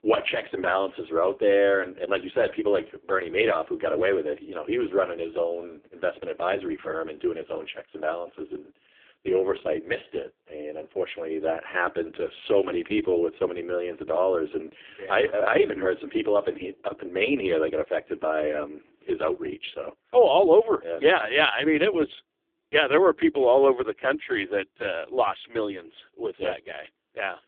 what checks and balances are out there. And, and like you said, people like Bernie Madoff who got away with it. You know, he was running his own investment advisory firm and doing his own checks and balances, and. The oversight missed it, and unfortunately, that happened to so many people with so many millions of dollars. And yeah. I, I even heard some people up in he, up in Maine here that got affected by um, his outreach. So oh, all over, yeah. yeah, yeah. I mean, it was, yeah. There were people all over the country that uh, lost millions with yeah. that guy. Yeah,